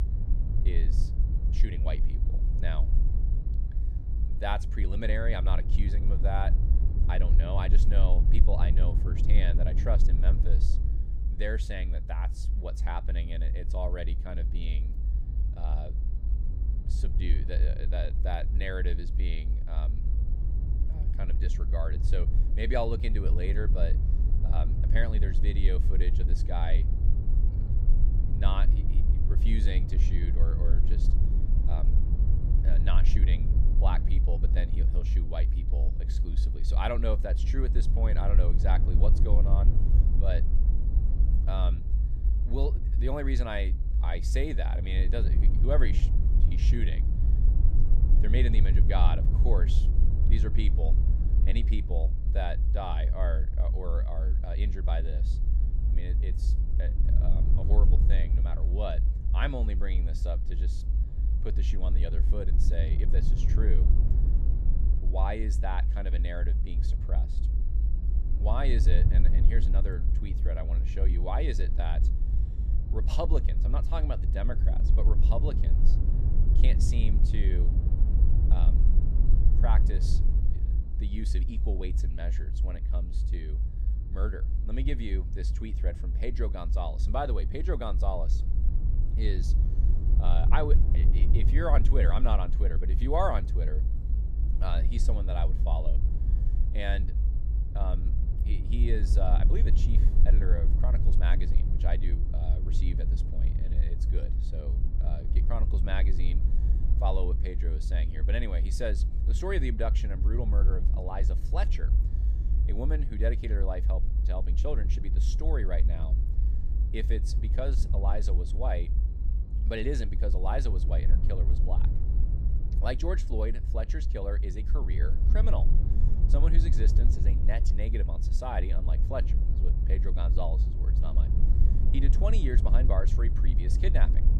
is shooting white people. Now, that's preliminary. I'm not accusing him of that. I don't know. I just know people I know firsthand that I trust in Memphis. They're saying that that's what's happening, and it's already kind of being. Uh, subdued that that that narrative is being um, uh, kind of disregarded so maybe I'll look into it later but um, apparently there's video footage of this guy not he, he refusing to shoot or or just um, uh, not shooting black people but then he he'll, he'll shoot white people exclusively so I don't know if that's true at this point I don't know exactly what's going on but um well the only reason I I say that, I mean, it doesn't, whoever he sh- he's shooting, they're made in the image of God. Of course, these are people, any people that die are, uh, or are uh, injured by this. I mean, it, it's a, um, a horrible thing, no matter what. I'm only bringing this up to just put the shoe on the other foot and say, if this is true, why is that kind of a narrative being suppressed? Why is it, and, and here's another tweet thread I wanted to show you, why is it that Republicans, I'm not talking about the Democrats, but Republicans can't seem to um, practice the use of equal weights and measures when it comes to murder. Let me give you this tweet thread from Pedro Gonzalez. And by the way, Pedro Gonzalez is, uh, I w- if you're on Twitter, I'm not on Twitter, but if you are on Twitter, uh, he's someone that I would follow. And, um, he is, uh, I believe, the chief editor of Chronicles Magazine, which I do uh, receive at this point, and it's good. So uh, get Chronicles Magazine, follow what Pedro is saying here. But anyway, he says the story of the abduction and brutal murder of Eliza Fletcher, a woman who dedicated her life help to helping children, should be the story right now. If it's because Eliza was white, but it isn't because Eliza was white and her killer was black. Like George Floyd, Fletcher's killer is a career criminal. Someone whose existence is a net negative on society, unlike Fletcher, this is what Pedro Gonzalez's words, not mine. He did 20 years behind bars for a previous kidnapping.